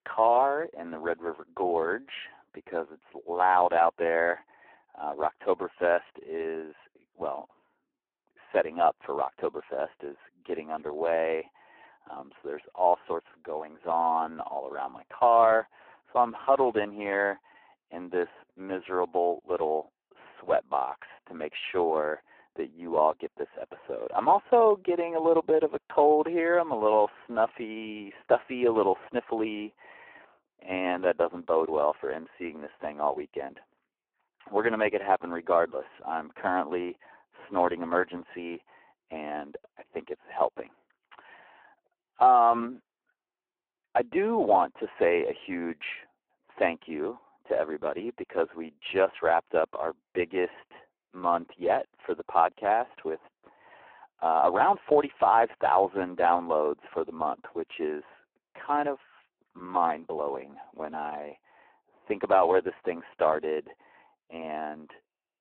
car in the Red River Gorge because it's loud out there. Uh, Rocktoberfest is, well, setting up for Rocktoberfest is getting underway. Um, so, there's all sorts of goings on all around my car. So, I'm huddled in here in this miserable little sweat box to make sure that you all get this episode. I'm also getting a little bit of a cold here. I'm a little snuffy, stuffy, a little sniffly. And that doesn't bode well for emceeing this thing all weekend. We're going to make it happen regardless. I'm currently snorting emergency, and I think it's helping. Um, I do want to say a huge thank you to everybody because we just wrapped up our biggest month yet for the podcast with uh, around forty five thousand downloads for the month, which is kind of mind blowing when I think about where this thing started and